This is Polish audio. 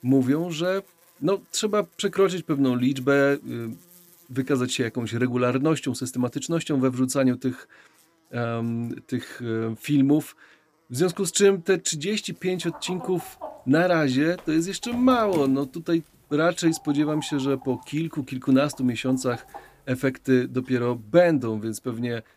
mówią, że no, trzeba przekroczyć pewną liczbę. Y, Wykazać się jakąś regularnością, systematycznością we wrzucaniu tych, um, tych filmów. W związku z czym te 35 odcinków na razie to jest jeszcze mało. No tutaj raczej spodziewam się, że po kilku, kilkunastu miesiącach efekty dopiero będą. Więc pewnie